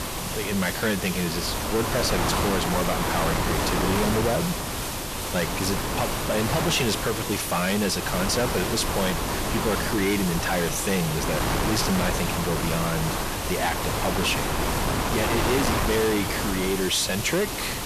like in my current thinking is it's wordpress at its core is more about empowering creativity on the web like cuz it pub- and publishing is perfectly fine as a concept but at this point people are creating the entire things that at least in my thinking go beyond the act of publishing yet it is very creator centric